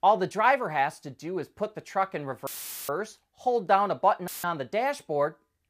All the driver has to do is put the truck in reverse, hold down a button on the dashboard,